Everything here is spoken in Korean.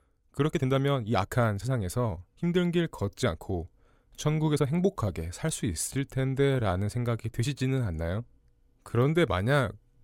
그렇게 된다면 이 악한 세상에서 힘든 길 걷지 않고 천국에서 행복하게 살수 있을 텐데 라는 생각이 드시지는 않나요? 그런데 만약